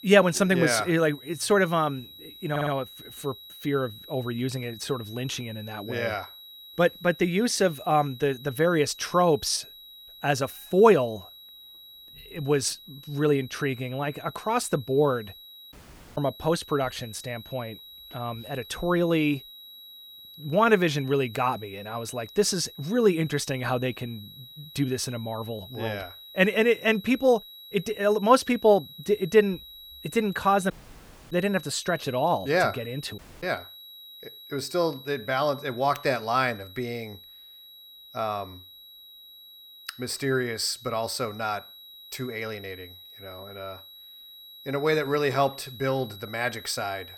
Yeah, when something yeah. was like it's sort of um you know for fear of overusing it, it's sort of lynching it in that way. Yeah. But but the use of um, the the various tropes as a foil was really intriguing. Like across the board, from a post production standpoint, um, editorially, WandaVision really got me, and I was like, "This is really interesting. How they can do this in a Marvel world?" And and and people, it most people, it didn't it didn't cause them they didn't have to stretch at all to get into Yeah. It, it was still it balanced it walked that line of being um mysterious but also not too alienating you know in a, in a way that really helped build the magic side